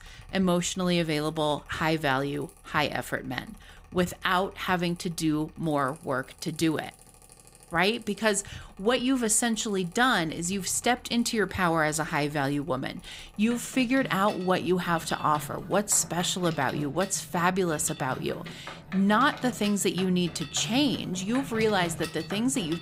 emotionally available, high value, high effort men. Without having to do more work to do it, right? Because what you've essentially done is you've stepped into your power as a high value woman. You've figured out what you have to offer, what's special about you, what's fabulous about you. Not the things that you need to change. You've realized that the things that you